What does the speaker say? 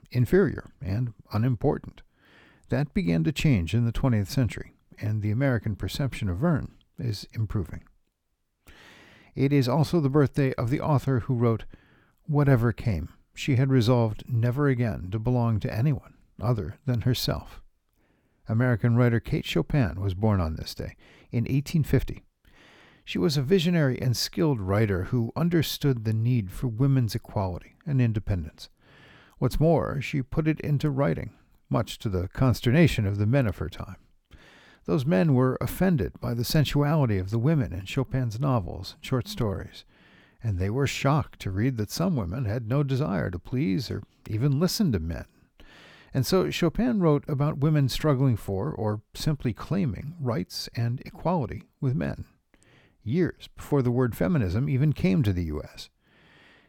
inferior and unimportant. That began to change in the 20th century. And the American perception of Verne is improving. It is also the birthday of the author who wrote, Whatever came, she had resolved never again to belong to anyone other than herself. American writer Kate Chopin was born on this day in 1850. She was a visionary and skilled writer who understood the need for women's equality and independence. What's more, she put it into writing, much to the consternation of the men of her time. Those men were offended by the sensuality of the women in Chopin's novels and short stories, and they were shocked to read that some women had no desire to please or even listen to men. And so Chopin wrote about women struggling for, or simply claiming, rights and equality with men, years before the word feminism even came to the U.S.